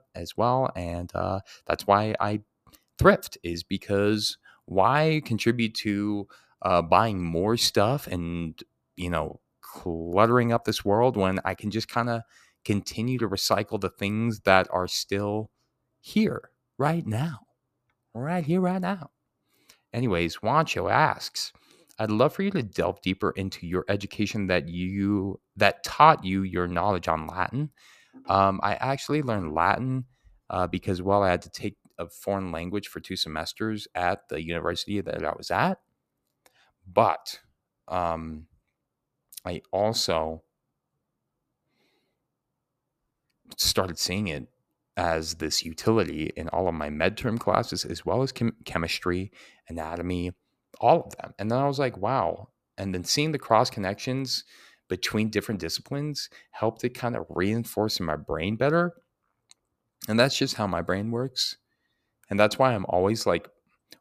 as well. And uh, that's why I thrift is because why contribute to uh, buying more stuff and you know cluttering up this world when I can just kind of continue to recycle the things that are still here right now. Right here, right now. Anyways, Wancho asks, I'd love for you to delve deeper into your education that you that taught you your knowledge on Latin. Um, I actually learned Latin uh, because well I had to take a foreign language for two semesters at the university that I was at. But um I also started seeing it as this utility in all of my med term classes as well as chem- chemistry, anatomy, all of them. And then I was like, wow, and then seeing the cross connections between different disciplines helped it kind of reinforce in my brain better. And that's just how my brain works. And that's why I'm always like